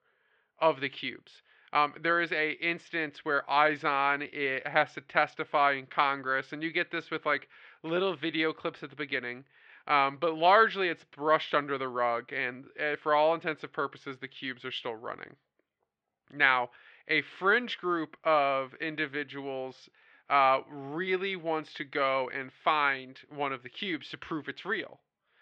of the cubes. Um, there is a instance where Ison it has to testify in Congress, and you get this with like little video clips at the beginning. Um, but largely, it's brushed under the rug, and for all intensive purposes, the cubes are still running. Now, a fringe group of individuals. Uh, really wants to go and find one of the cubes to prove it's real